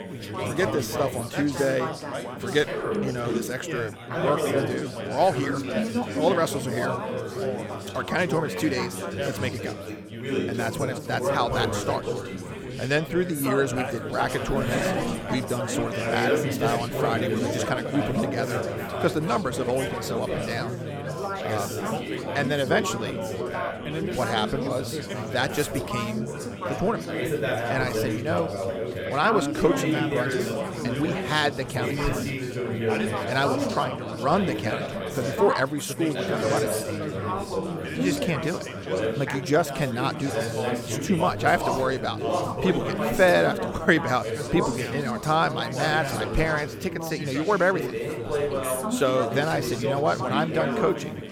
Forget this stuff on Tuesday. Forget you know this extra work we got to do. We're all here. All the wrestlers are here. Our county tournament's two days. Let's make it go." And that's when it's that's how that started and then through the years we've did bracket tournaments we've done sort of the madison style on friday where we just kind of group them together because the numbers have always been so up and down um, and then eventually what happened was that just became the tournament and i said you know when i was coaching in brunswick and we had the county tournament and i was trying to run the county tournament because before every school would kind of run it you just can't do it I'm like you just cannot do this there's too much i have to worry about People getting fed, I have to worry about people getting in on time, my mats, my parents, tickets, you know, you worry about everything. So then I said, you know what? When I'm done coaching